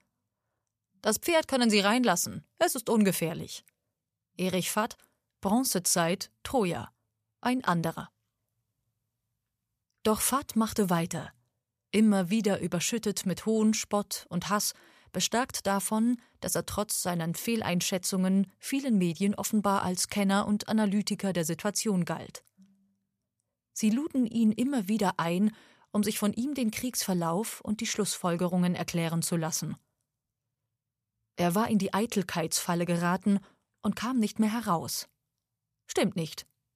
Das Pferd können Sie reinlassen, es ist ungefährlich. Erich Fad, Bronzezeit, Troja, ein anderer. Doch Fad machte weiter, immer wieder überschüttet mit Hohn, Spott und Hass, bestärkt davon, dass er trotz seinen Fehleinschätzungen vielen Medien offenbar als Kenner und Analytiker der Situation galt. Sie luden ihn immer wieder ein um sich von ihm den Kriegsverlauf und die Schlussfolgerungen erklären zu lassen. Er war in die Eitelkeitsfalle geraten und kam nicht mehr heraus. Stimmt nicht,